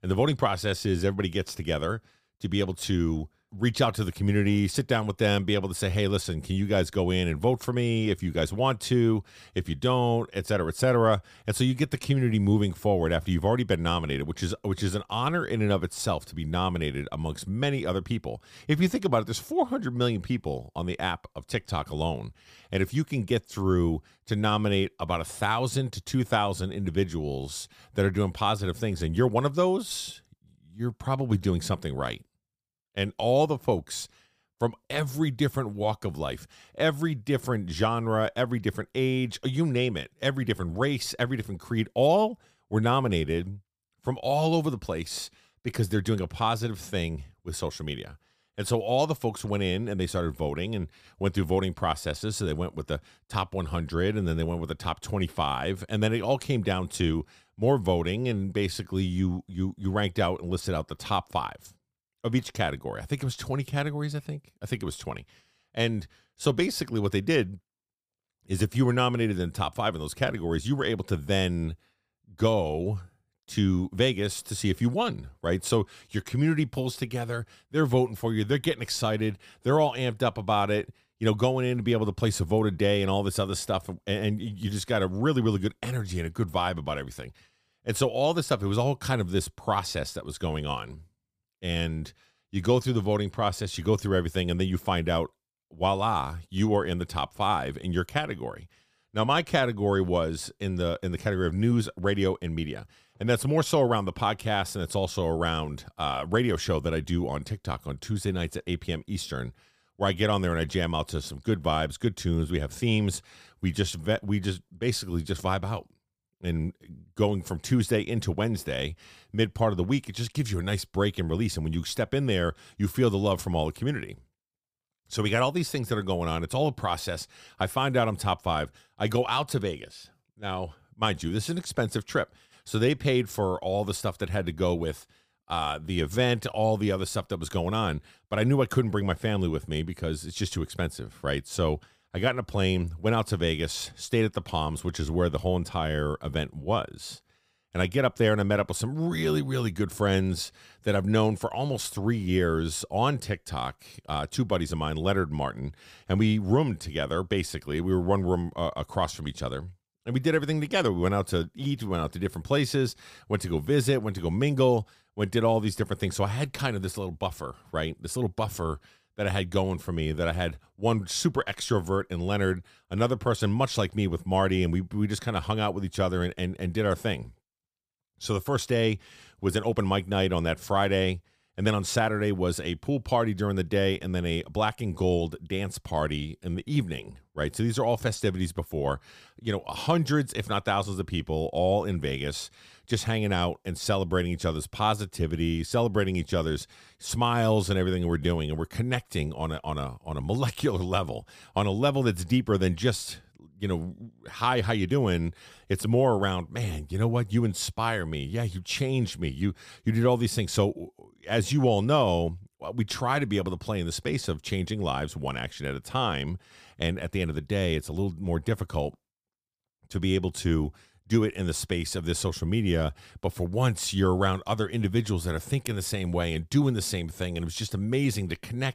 And the voting process is everybody gets together to be able to reach out to the community sit down with them be able to say hey listen can you guys go in and vote for me if you guys want to if you don't et cetera et cetera and so you get the community moving forward after you've already been nominated which is which is an honor in and of itself to be nominated amongst many other people if you think about it there's 400 million people on the app of tiktok alone and if you can get through to nominate about a thousand to 2000 individuals that are doing positive things and you're one of those you're probably doing something right. And all the folks from every different walk of life, every different genre, every different age, you name it, every different race, every different creed, all were nominated from all over the place because they're doing a positive thing with social media. And so all the folks went in and they started voting and went through voting processes. So they went with the top one hundred and then they went with the top twenty-five. And then it all came down to more voting. And basically you you you ranked out and listed out the top five of each category. I think it was twenty categories, I think. I think it was twenty. And so basically what they did is if you were nominated in the top five in those categories, you were able to then go. To Vegas to see if you won, right? So your community pulls together, they're voting for you, they're getting excited, they're all amped up about it, you know, going in to be able to place a vote a day and all this other stuff. And you just got a really, really good energy and a good vibe about everything. And so all this stuff, it was all kind of this process that was going on. And you go through the voting process, you go through everything, and then you find out, voila, you are in the top five in your category now my category was in the in the category of news radio and media and that's more so around the podcast and it's also around uh radio show that i do on tiktok on tuesday nights at 8 p.m eastern where i get on there and i jam out to some good vibes good tunes we have themes we just we just basically just vibe out and going from tuesday into wednesday mid part of the week it just gives you a nice break and release and when you step in there you feel the love from all the community so, we got all these things that are going on. It's all a process. I find out I'm top five. I go out to Vegas. Now, mind you, this is an expensive trip. So, they paid for all the stuff that had to go with uh, the event, all the other stuff that was going on. But I knew I couldn't bring my family with me because it's just too expensive, right? So, I got in a plane, went out to Vegas, stayed at the Palms, which is where the whole entire event was. And I get up there and I met up with some really, really good friends that I've known for almost three years on TikTok, uh, two buddies of mine, Leonard and Martin. And we roomed together, basically. We were one room uh, across from each other. And we did everything together. We went out to eat, we went out to different places, went to go visit, went to go mingle, went, did all these different things. So I had kind of this little buffer, right? This little buffer that I had going for me that I had one super extrovert in Leonard, another person much like me with Marty. And we, we just kind of hung out with each other and, and, and did our thing. So the first day was an open mic night on that Friday and then on Saturday was a pool party during the day and then a black and gold dance party in the evening right so these are all festivities before you know hundreds if not thousands of people all in Vegas just hanging out and celebrating each other's positivity celebrating each other's smiles and everything we're doing and we're connecting on a on a on a molecular level on a level that's deeper than just you know, hi, how you doing? It's more around, man, you know what? You inspire me. Yeah, you changed me. You you did all these things. So as you all know, we try to be able to play in the space of changing lives one action at a time. And at the end of the day, it's a little more difficult to be able to do it in the space of this social media. But for once you're around other individuals that are thinking the same way and doing the same thing. And it was just amazing to